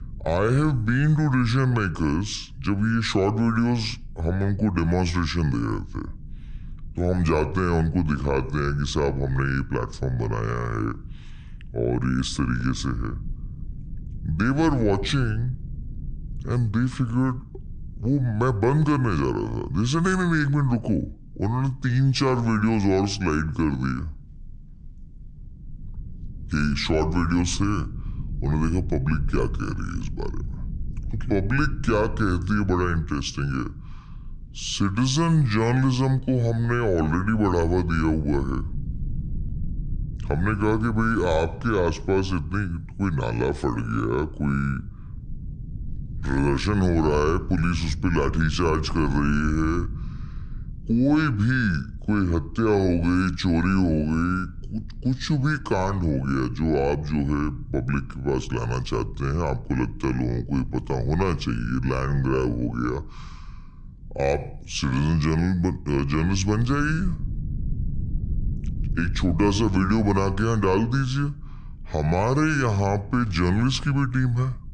I have been to decision makers जब ये short videos हम उनको डेमांसट्रेशन दे रहे थे तो हम जाते हैं उनको दिखाते हैं कि साहब हमने ये प्लेटफॉर्म बनाया है और ये इस तरीके से है दे were watching And they figured, वो मैं बंद करने जा रहा था नहीं नहीं एक मिनट रुको उन्होंने तीन चार वीडियो और स्लाइड कर दिए कि शॉर्ट वीडियो से उन्होंने देखा पब्लिक क्या कह रही है इस बारे में okay. तो पब्लिक क्या कहती है बड़ा इंटरेस्टिंग है सिटीजन जर्नलिज्म को हमने ऑलरेडी बढ़ावा दिया हुआ है हमने कहा कि भाई आपके आस इतनी कोई नाला फट गया कोई प्रदर्शन हो रहा है पुलिस उस पर लाठीचार्ज कर रही है कोई भी कोई हत्या हो गई चोरी हो गई कुछ कुछ भी कांड हो गया जो आप जो है पब्लिक के पास लाना चाहते हैं आपको लगता है लोगों को ये पता होना चाहिए लैंड ग्राइव हो गया आप सिटीजन जर्नल जर्नलिस्ट बन जाइए एक छोटा सा वीडियो बना के यहाँ डाल दीजिए हमारे यहाँ पे जर्नलिस्ट की भी टीम है